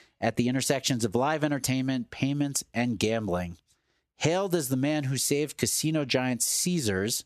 at the intersections of live entertainment, payments, and gambling. Hailed as the man who saved casino giant Caesars,